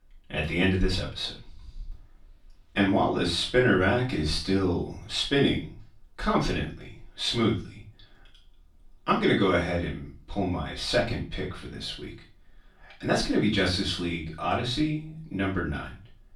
at the end of this episode. And while this spinner rack is still spinning confidently, smoothly, I'm going to go ahead and pull my second pick for this week and that's going to be Justice League Odyssey number